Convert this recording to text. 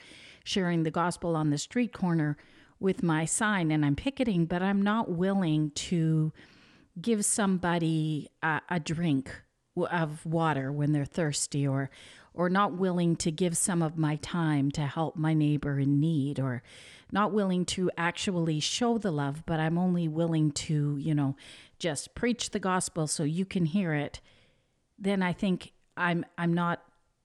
sharing the gospel on the street corner with my sign and i'm picketing but i'm not willing to give somebody a, a drink of water when they're thirsty or, or not willing to give some of my time to help my neighbor in need or not willing to actually show the love but i'm only willing to you know just preach the gospel so you can hear it then i think i'm i'm not